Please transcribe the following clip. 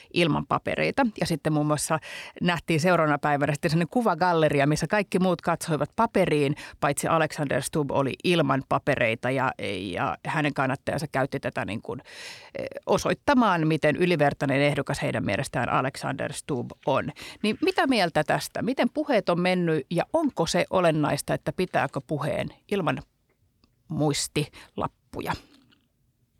ilman papereita. Ja sitten muun muassa nähtiin seuraavana päivänä sellainen kuvagalleria, missä kaikki muut katsoivat paperiin, paitsi Alexander Stubb oli ilman papereita, ja, ja hänen kannattajansa käytti tätä niin kuin, eh, osoittamaan, miten ylivertainen ehdokas heidän mielestään Alexander Stubb on. Niin mitä mieltä tästä? Miten puheet on mennyt, ja onko se olennaista – että pitääkö puheen ilman muistilappuja?